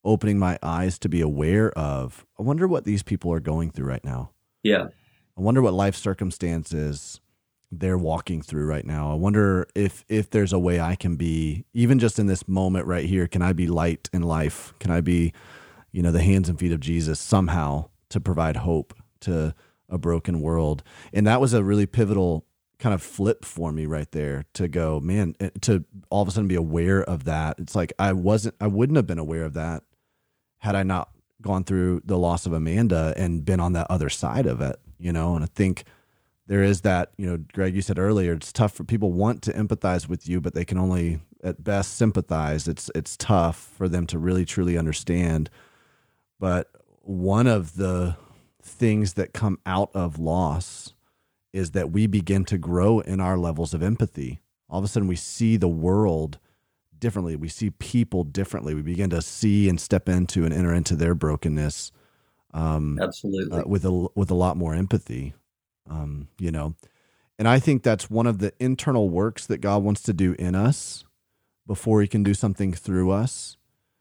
opening my eyes to be aware of I wonder what these people are going through right now yeah I wonder what life circumstances they're walking through right now I wonder if if there's a way I can be even just in this moment right here can I be light in life can I be you know the hands and feet of Jesus somehow to provide hope to a broken world and that was a really pivotal kind of flip for me right there to go man to all of a sudden be aware of that it's like i wasn't i wouldn't have been aware of that had i not gone through the loss of amanda and been on that other side of it you know and i think there is that you know greg you said earlier it's tough for people want to empathize with you but they can only at best sympathize it's it's tough for them to really truly understand but one of the things that come out of loss is that we begin to grow in our levels of empathy. All of a sudden, we see the world differently. We see people differently. We begin to see and step into and enter into their brokenness, um, absolutely, uh, with a with a lot more empathy. Um, you know, and I think that's one of the internal works that God wants to do in us before He can do something through us.